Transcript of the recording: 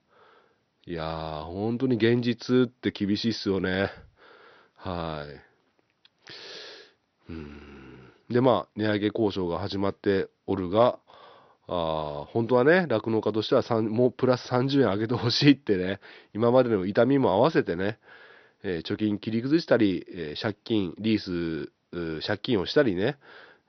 やあ、本当に現実って厳しいっすよね。はい。うん。で、まあ、値上げ交渉が始まっておるが、あ本当はね、酪農家としてはもうプラス30円上げてほしいってね、今までの痛みも合わせてね、えー、貯金切り崩したり、えー、借金、リース、借金をしたりね